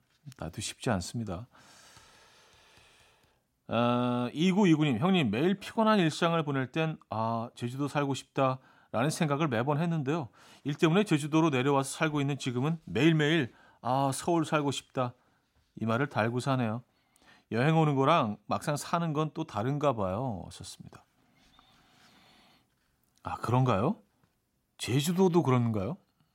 나도 쉽지 않습니다. 2 9 2구님 형님 매일 피곤한 일상을 보낼 땐아 제주도 살고 싶다라는 생각을 매번 했는데요. 일 때문에 제주도로 내려와서 살고 있는 지금은 매일매일 아 서울 살고 싶다 이 말을 달고 사네요. 여행 오는 거랑 막상 사는 건또 다른가봐요. 썼습니다. 아 그런가요? 제주도도 그런가요?